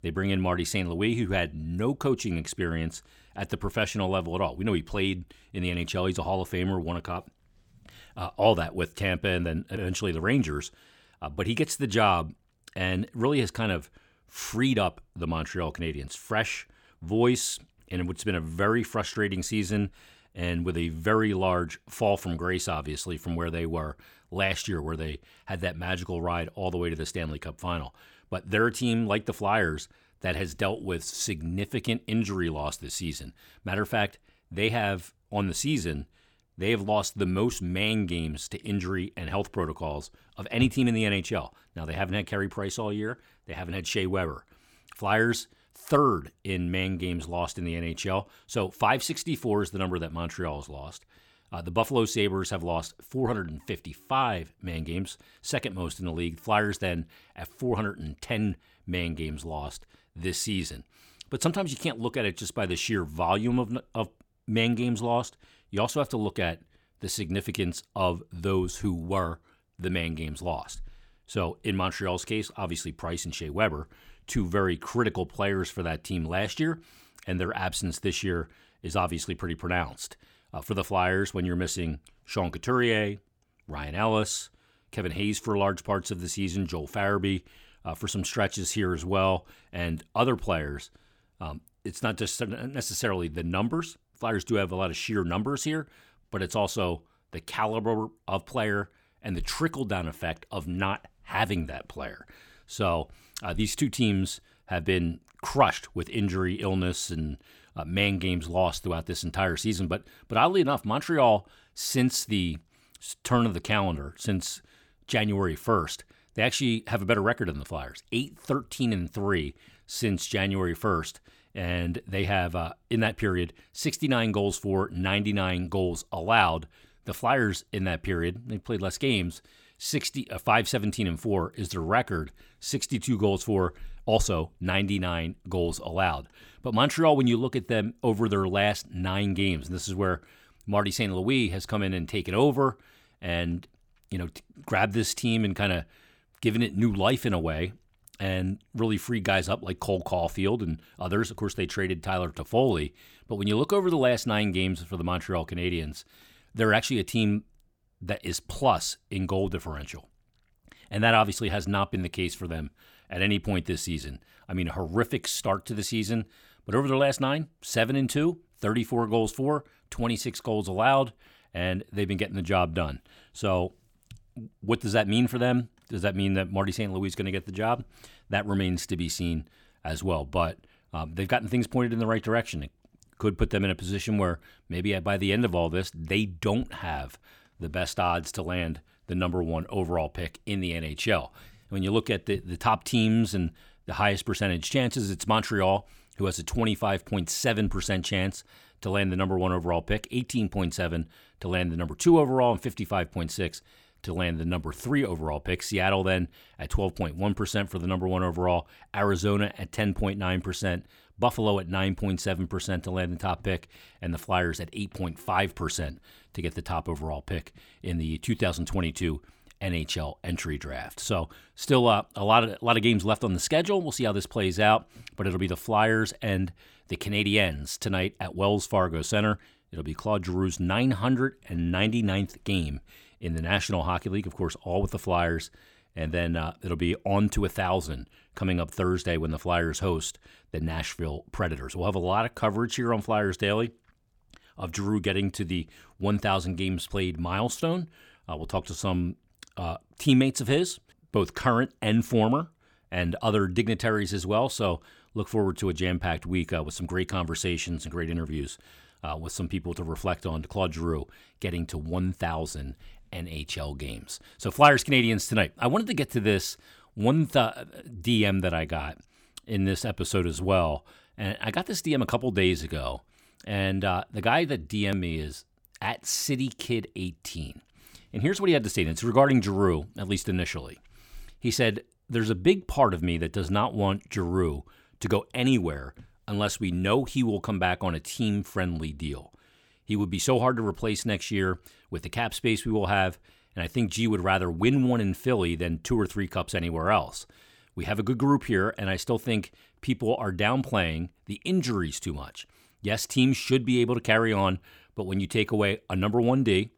They bring in Marty St. Louis, who had no coaching experience at the professional level at all. We know he played in the NHL. He's a Hall of Famer, won a cup, uh, all that with Tampa and then eventually the Rangers. Uh, but he gets the job and really has kind of freed up the Montreal Canadiens. Fresh voice, and it's been a very frustrating season, and with a very large fall from grace, obviously, from where they were last year, where they had that magical ride all the way to the Stanley Cup final. But they're a team like the Flyers that has dealt with significant injury loss this season. Matter of fact, they have on the season they have lost the most man games to injury and health protocols of any team in the NHL. Now they haven't had Carey Price all year. They haven't had Shea Weber. Flyers third in man games lost in the NHL. So five sixty four is the number that Montreal has lost. Uh, the Buffalo Sabres have lost 455 man games, second most in the league. Flyers then at 410 man games lost this season. But sometimes you can't look at it just by the sheer volume of, of man games lost. You also have to look at the significance of those who were the man games lost. So in Montreal's case, obviously Price and Shea Weber, two very critical players for that team last year, and their absence this year is obviously pretty pronounced. Uh, for the Flyers, when you're missing Sean Couturier, Ryan Ellis, Kevin Hayes for large parts of the season, Joel Faraby uh, for some stretches here as well, and other players, um, it's not just necessarily the numbers. Flyers do have a lot of sheer numbers here, but it's also the caliber of player and the trickle down effect of not having that player. So uh, these two teams have been crushed with injury, illness, and uh, man games lost throughout this entire season but but oddly enough montreal since the turn of the calendar since january 1st they actually have a better record than the flyers 8 13 and 3 since january 1st and they have uh, in that period 69 goals for 99 goals allowed the flyers in that period they played less games 60, uh, 5 and four is their record. 62 goals for, also 99 goals allowed. But Montreal, when you look at them over their last nine games, and this is where Marty Saint Louis has come in and taken over, and you know, t- grab this team and kind of given it new life in a way, and really free guys up like Cole Caulfield and others. Of course, they traded Tyler Toffoli. But when you look over the last nine games for the Montreal Canadiens, they're actually a team that is plus in goal differential and that obviously has not been the case for them at any point this season i mean a horrific start to the season but over their last nine seven and two 34 goals for 26 goals allowed and they've been getting the job done so what does that mean for them does that mean that marty st louis is going to get the job that remains to be seen as well but um, they've gotten things pointed in the right direction it could put them in a position where maybe by the end of all this they don't have the best odds to land the number one overall pick in the NHL. When you look at the, the top teams and the highest percentage chances, it's Montreal, who has a 25.7% chance to land the number one overall pick, 18.7 to land the number two overall, and 55.6% to land the number three overall pick. Seattle then at 12.1% for the number one overall, Arizona at 10.9%. Buffalo at 9.7% to land the top pick, and the Flyers at 8.5% to get the top overall pick in the 2022 NHL Entry Draft. So, still uh, a lot of a lot of games left on the schedule. We'll see how this plays out, but it'll be the Flyers and the Canadiens tonight at Wells Fargo Center. It'll be Claude Giroux's 999th game in the National Hockey League, of course, all with the Flyers and then uh, it'll be on to a thousand coming up thursday when the flyers host the nashville predators we'll have a lot of coverage here on flyers daily of drew getting to the 1000 games played milestone uh, we'll talk to some uh, teammates of his both current and former and other dignitaries as well so look forward to a jam-packed week uh, with some great conversations and great interviews uh, with some people to reflect on claude drew getting to 1000 NHL games. So Flyers, Canadians tonight. I wanted to get to this one th- DM that I got in this episode as well. And I got this DM a couple days ago, and uh, the guy that DM me is at CityKid18. And here's what he had to say. And it's regarding Giroux. At least initially, he said there's a big part of me that does not want Giroux to go anywhere unless we know he will come back on a team friendly deal. He would be so hard to replace next year with the cap space we will have, and I think G would rather win one in Philly than two or three cups anywhere else. We have a good group here, and I still think people are downplaying the injuries too much. Yes, teams should be able to carry on, but when you take away a number one D